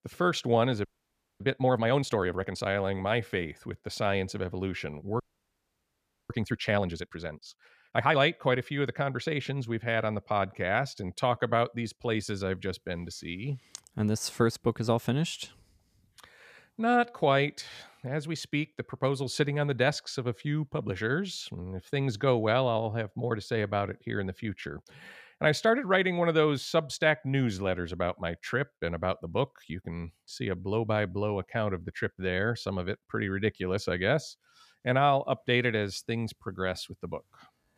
The first one is a bit more of my own story of reconciling my faith with the science of evolution, working through challenges it presents. I highlight quite a few of the conversations we've had on the podcast and talk about these places I've just been to see. And this first book is all finished not quite as we speak the proposal sitting on the desks of a few publishers and if things go well i'll have more to say about it here in the future and i started writing one of those substack newsletters about my trip and about the book you can see a blow-by-blow account of the trip there some of it pretty ridiculous i guess and i'll update it as things progress with the book